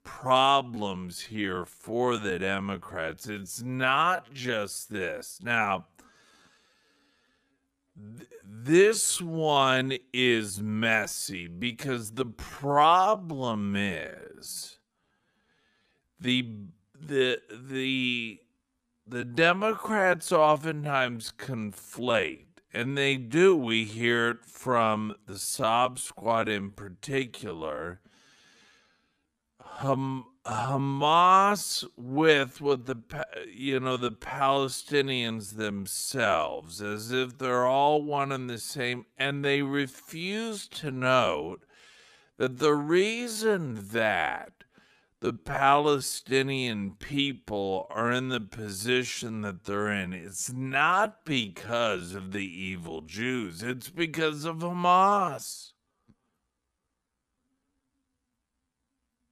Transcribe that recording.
problems here for the Democrats. It's not just this. Now, this one is messy because the problem is the, the the the Democrats oftentimes conflate and they do. we hear it from the Saab squad in particular, Ham, Hamas with what the you know the Palestinians themselves as if they're all one and the same and they refuse to note that the reason that the Palestinian people are in the position that they're in it's not because of the evil Jews. It's because of Hamas.